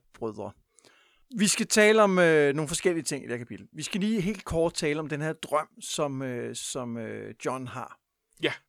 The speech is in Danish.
brødre. Vi skal tale om øh, nogle forskellige ting i det her Vi skal lige helt kort tale om den her drøm, som, øh, som øh, John har. Ja.